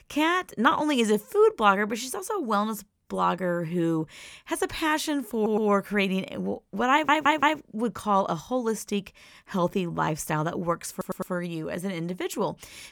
kat not only is a food blogger but she's also a wellness Blogger who has a passion for creating what I would call a holistic, healthy lifestyle that works for you as an individual.